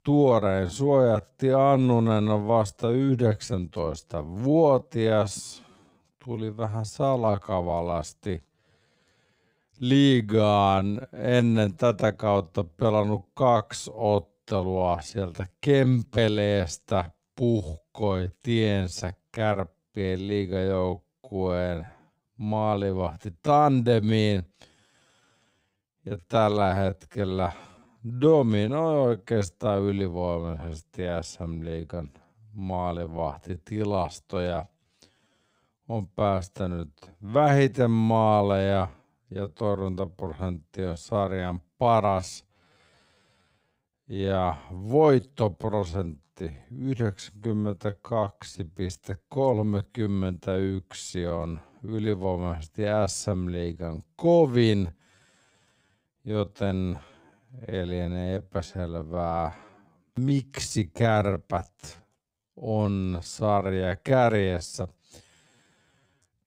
tuorein suojatti Annunen on vasta 19-vuotias, tuli vähän salakavalasti liigaan ennen tätä kautta pelannut kaksi ottelua sieltä Kempeleestä, puhkoi tiensä kärppien liigajoukkueen maalivahti tandemiin. Ja tällä hetkellä dominoi oikeastaan ylivoimaisesti SM Liigan tilastoja On päästänyt vähiten maaleja ja torjuntaprosentti on sarjan paras. Ja voittoprosentti 92,31 on ylivoimaisesti SM Liigan kovin. Joten eli ne epäselvää, miksi kärpät on sarja kärjessä.